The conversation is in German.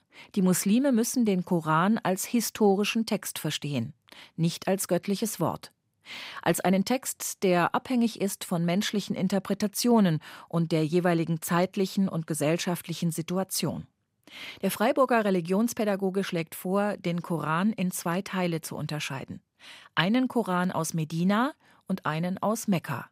die Muslime müssen den Koran als historischen Text verstehen, nicht als göttliches Wort, als einen Text, der abhängig ist von menschlichen Interpretationen und der jeweiligen zeitlichen und gesellschaftlichen Situation. Der Freiburger Religionspädagoge schlägt vor, den Koran in zwei Teile zu unterscheiden. Einen Koran aus Medina und einen aus Mekka.